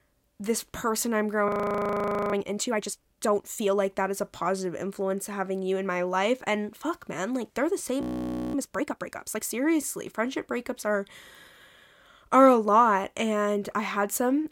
this person I'm growing into I just don't feel like that is a positive influence having you in my life and fuck man like they're the same as breakup breakups. Like seriously, friendship breakups are are a lot and I had some in